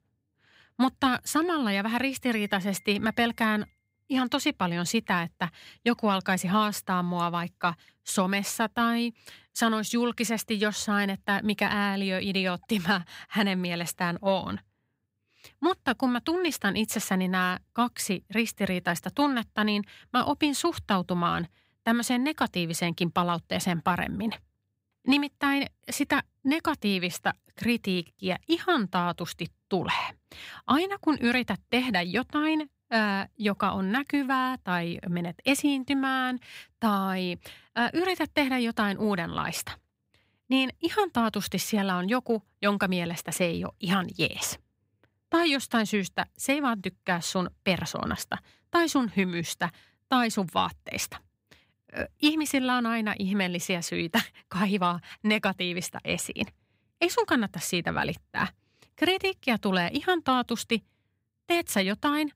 Mutta samalla ja vähän ristiriitaisesti, mä pelkään ihan tosi paljon sitä, että joku alkaisi haastaa mua vaikka somessa tai sanoisi julkisesti jossain, että mikä äliöidiootti mä hänen mielestään on. Mutta kun mä tunnistan itsessäni nämä kaksi ristiriitaista tunnetta, niin mä opin suhtautumaan tämmöiseen negatiiviseenkin palautteeseen paremmin. Nimittäin sitä negatiivista kritiikkiä ihan taatusti tulee. Aina kun yrität tehdä jotain, joka on näkyvää tai menet esiintymään tai yrität tehdä jotain uudenlaista, niin ihan taatusti siellä on joku, jonka mielestä se ei ole ihan jees. Tai jostain syystä se ei vaan tykkää sun persoonasta tai sun hymystä tai sun vaatteista. Ihmisillä on aina ihmeellisiä syitä kaivaa negatiivista esiin. Ei sun kannata siitä välittää. Kritiikkiä tulee ihan taatusti, teet sä jotain